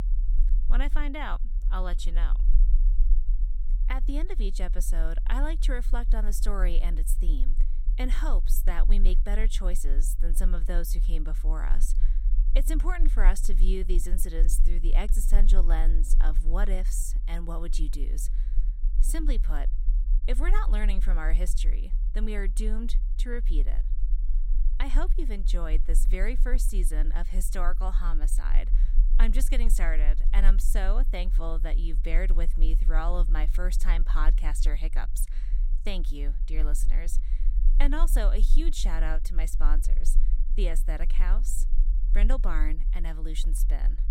When I find out, I'll let you know. At the end of each episode, I like to reflect on the story and its theme, in hopes that we make better choices than some of those who came before us. It's important for us to view these incidents through the existential lens of what ifs and what would you do's. Simply put, if we're not learning from our history, then we are doomed to repeat it. I hope you've enjoyed this very first season of Historical Homicide. I'm just getting started, and I'm so thankful that you've bared with me through all of my first time podcaster hiccups. Thank you, dear listeners. And also a huge shout out to my sponsors, The Aesthetic House, Brindle Barn, and Evolution Spin.